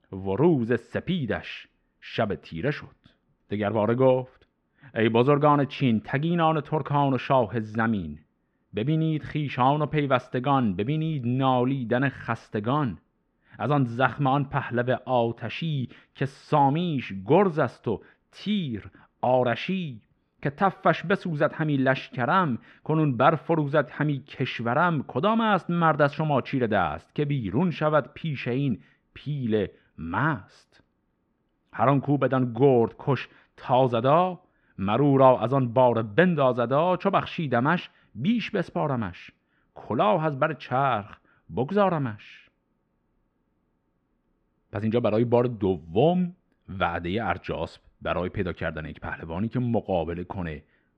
و روز سپیدش شب تیره شد دگرباره گفت ای بزرگان چین تگینان ترکان و شاه زمین ببینید خیشان و پیوستگان ببینید نالیدن خستگان از آن زخم آن آتشی که سامیش گرز است و تیر آرشی که تفش بسوزد همی لشکرم کنون برفروزد همی کشورم کدام است مرد از شما چیر دست که بیرون شود پیش این پیل مست هران کو بدن گرد کش تازدا مرو را از آن بار بندازده چو بخشیدمش بیش بسپارمش کلاه از بر چرخ بگذارمش پس اینجا برای بار دوم وعده ارجاسب برای پیدا کردن یک پهلوانی که مقابله کنه